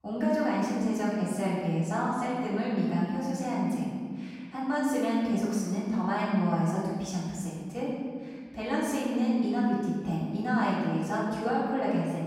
온가족 안심 세정 SRB에서 쌀뜨물 미강 효소 세안제. 한번 쓰면 계속 쓰는 더마앤모어에서 두피샴푸 세트, 밸런스 있는 이너 뷰티템, 이너 아이디에서 듀얼 콜라겐